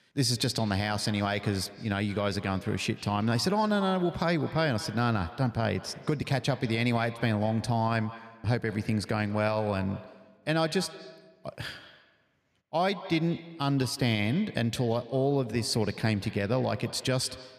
this is just on the house anyway, because, you know, you guys are going through a shit time. And they said, oh, no, no, no, we'll pay, we'll pay. And I said, no, no, don't pay. It's good to catch up with you anyway. It's been a long time. I hope everything's going well. And, and I just, I didn't understand until all of this sort of came together. Like it's just,